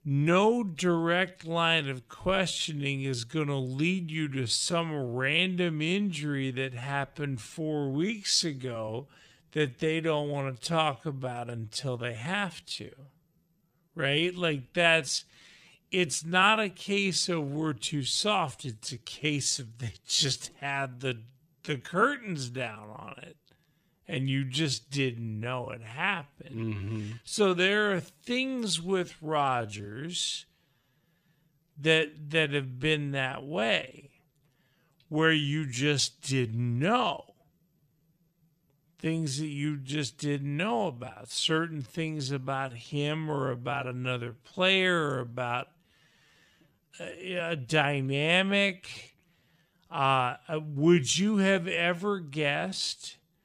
No direct line of questioning is going to lead you to some random injury that happened four weeks ago that they don't want to talk about until they have to. Right? Like that's, it's not a case of we're too soft. It's a case of they just had the, the curtains down on it and you just didn't know it happened. Mm-hmm. So there are things with Rogers that that have been that way where you just didn't know. Things that you just didn't know about. Certain things about him or about another player or about a, a dynamic. Uh, would you have ever guessed